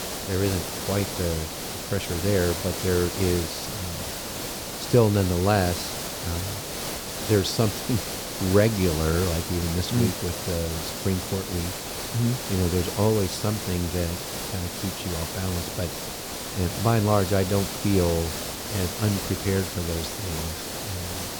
there isn't quite the the pressure there, but there is um, still, nonetheless. Uh, there's something regular, like even this mm. week with the Supreme Court leak. Mm-hmm. You know, there's always something that kind of keeps you off balance. But uh, by and large, I don't feel as unprepared for those things and